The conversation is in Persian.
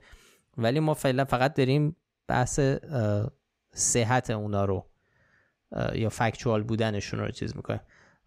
ولی ما فعلا فقط داریم بحث صحت اونا رو یا فکتوال بودنشون رو چیز میکنیم